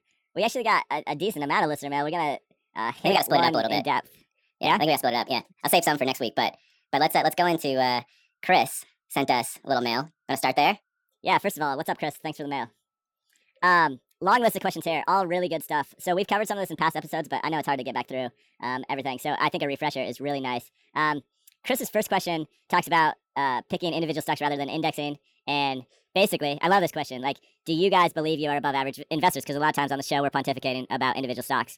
uh we actually got a, a decent amount of listener mail we're gonna uh hit we gotta split it up a little bit in depth. Yeah, yeah i think we gotta split it up yeah i'll save some for next week but but let's uh let's go into uh chris sent us a little mail I'm gonna start there yeah first of all what's up chris thanks for the mail um Long list of questions here, all really good stuff. So we've covered some of this in past episodes, but I know it's hard to get back through um everything. So I think a refresher is really nice. Um Chris's first question talks about uh picking individual stocks rather than indexing and basically, I love this question. Like do you guys believe you are above average investors because a lot of times on the show we're pontificating about individual stocks.